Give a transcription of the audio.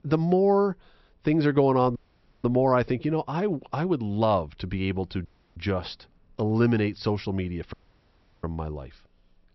the more things are going on, the more I think, you know, I I would love to be able to just eliminate social media from my life.